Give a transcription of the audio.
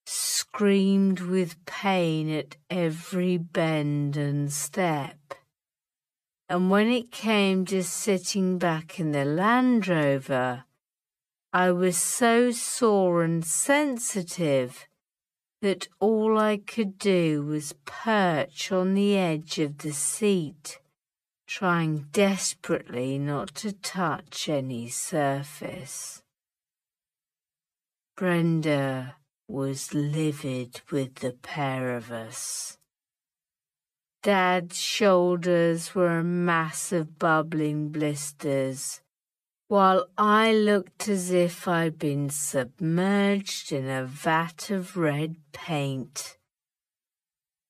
screamed with pain at every bend and step. And when it came to sitting back in the Land Rover, I was so sore and sensitive that all I could do was perch on the edge of the seat, trying desperately not to touch any surface. Brenda was livid with the pair of us. Dad's shoulders were a mass of bubbling blisters. While I looked as if I'd been submerged in a vat of red paint.